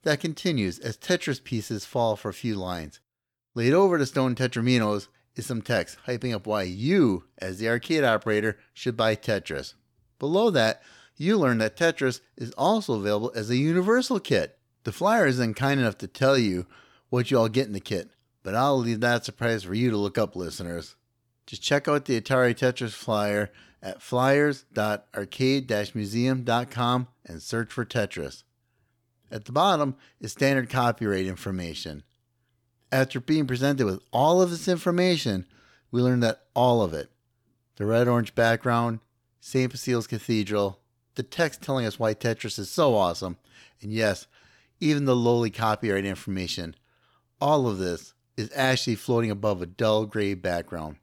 that continues as Tetris pieces fall for a few lines. Laid over the stone tetraminos is some text hyping up why you, as the arcade operator, should buy Tetris. Below that, you learn that Tetris is also available as a universal kit. The flyer is then kind enough to tell you what you all get in the kit, but I'll leave that surprise for you to look up, listeners. Just check out the Atari Tetris flyer at flyers.arcade museum.com and search for Tetris. At the bottom is standard copyright information. After being presented with all of this information, we learned that all of it the red orange background, St. Basile's Cathedral, the text telling us why Tetris is so awesome, and yes, even the lowly copyright information all of this is actually floating above a dull gray background